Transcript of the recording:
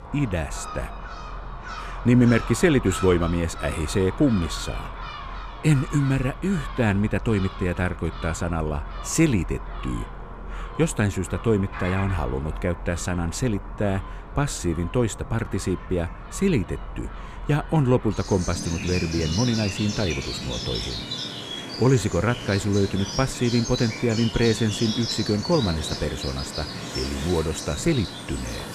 idästä. Nimimerkki selitysvoimamies ähisee kummissaan. En ymmärrä yhtään, mitä toimittaja tarkoittaa sanalla selitettyy. Jostain syystä toimittaja on halunnut käyttää sanan selittää, passiivin toista partisiippia, selitetty ja on lopulta kompastunut verbien moninaisiin taivutusmuotoihin. Olisiko ratkaisu löytynyt passiivin potentiaalin presenssin yksikön kolmannesta persoonasta, eli muodosta selittynee?